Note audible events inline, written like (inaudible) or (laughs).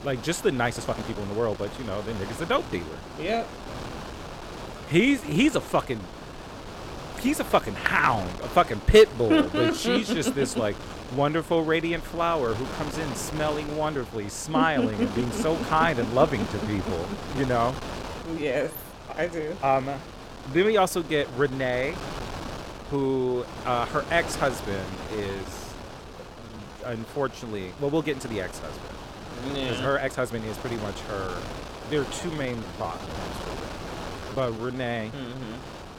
Like just the nicest fucking people in the world, but you know, the nigga's a dope dealer. Yep. He's he's a fucking He's a fucking hound, a fucking pit bull. (laughs) but she's just this like wonderful radiant flower who comes in smelling wonderfully, smiling, (laughs) and being so kind and loving to people, you know? Yes. I do. Um then we also get Renee, who uh her ex-husband is Unfortunately, well, we'll get into the ex-husband. is yeah. her ex-husband is pretty much her. There are two main plot points for Renee, but Renee mm-hmm.